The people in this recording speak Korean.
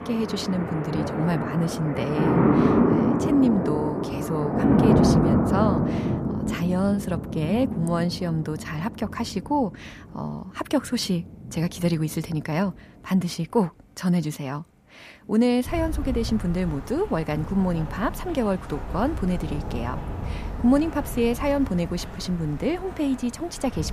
주시는 분들이 정말 많으신데 챗채 예, 님도 계속 함께해 주시면서 어~ 자연스럽게 공무원 시험도 잘 합격하시고 어~ 합격 소식 제가 기다리고 있을 테니까요 반드시 꼭 전해주세요 오늘 사연 소개되신 분들 모두 월간 굿모닝 팝 (3개월) 구독권 보내드릴게요 굿모닝 팝스에 사연 보내고 싶으신 분들 홈페이지 청취자